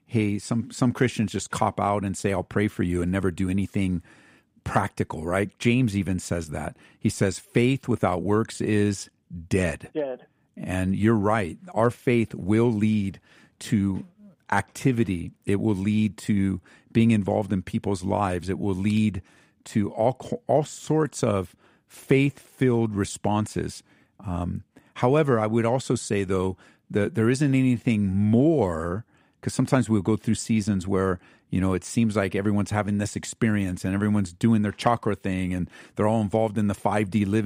hey, some, some Christians just cop out and say, I'll pray for you and never do anything practical, right? James even says that. He says faith without works is dead. dead. And you're right. Our faith will lead to activity it will lead to being involved in people's lives it will lead to all all sorts of faith filled responses um, However, I would also say though that there isn't anything more because sometimes we'll go through seasons where you know it seems like everyone's having this experience and everyone's doing their chakra thing and they're all involved in the 5D